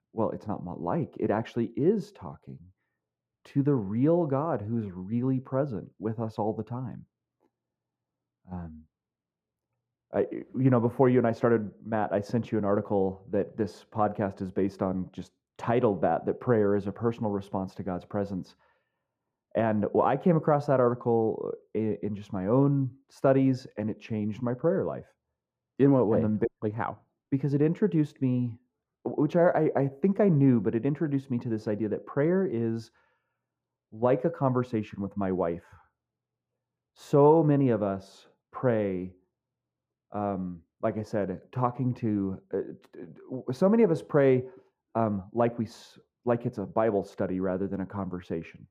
well it's not more like it actually is talking to the real god who's really present with us all the time um, I, you know before you and i started matt i sent you an article that this podcast is based on just titled that that prayer is a personal response to god's presence and well, I came across that article in, in just my own studies, and it changed my prayer life. In what way? basically like how? Because it introduced me, which I, I think I knew, but it introduced me to this idea that prayer is like a conversation with my wife. So many of us pray, um, like I said, talking to. Uh, so many of us pray um, like we like it's a Bible study rather than a conversation.